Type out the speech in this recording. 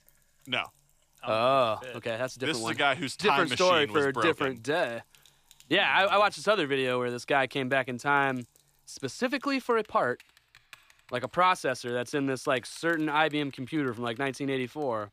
no oh okay that's a different this is a guy who's different story for was a different day yeah I, I watched this other video where this guy came back in time specifically for a part like a processor that's in this like certain ibm computer from like